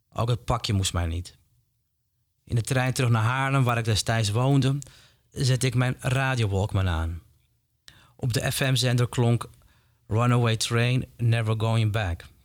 Ook het pakje moest mij niet. In de trein terug naar Haarlem waar ik destijds woonde zette ik mijn radiowalkman aan. Op de FM zender klonk Runaway Train Never Going Back.